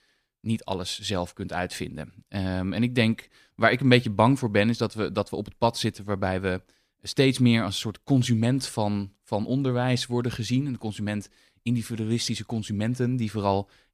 niet alles zelf kunt uitvinden. Um, en ik denk, waar ik een beetje bang voor ben, is dat we, dat we op het pad zitten... waarbij we steeds meer als een soort consument van, van onderwijs worden gezien. Een consument... Individualistische consumenten die vooral